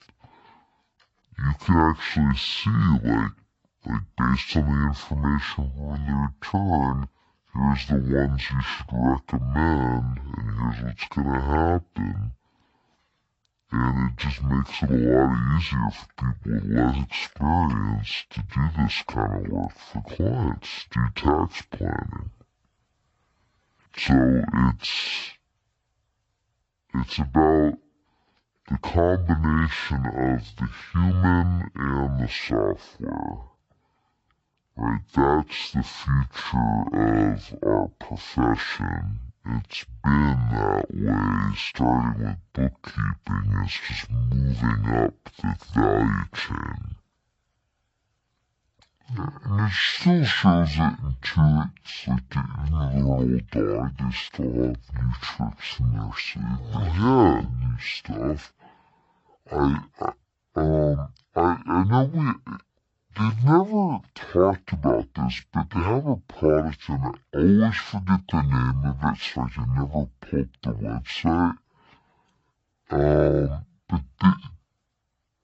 you can actually see like like, based on the information from the return, here's the ones you should recommend, and here's what's going to happen. And it just makes it a lot easier for people with less experience to do this kind of work for clients, do tax planning. So it's it's about the combination of the human and the software, right? That's the future of our profession. It's been that way starting with bookkeeping. It's just moving up the value chain. Yeah, and it still shows it into it. It's like even though they're an old dog, they still have new tricks in their sleeve. So they well, have yeah. the new stuff. I, um, I I know we they've never talked about this, but they have a product, and I always forget the name of it, so I can never pull up the website. Um, but